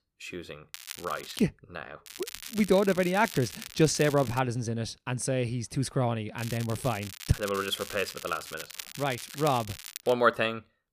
shooting right yeah. now. We- we don't have any actors. Just say Rob Patterson's in it and say he's too scrawny and then we're fine. And then we'll just replace him at the last minute. Right, Rob. One more thing.